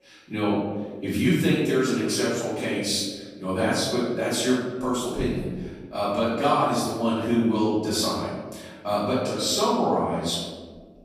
know if you think there's an exceptional case you know that's but that's your personal opinion uh, but god is the one who will decide uh, but to summarize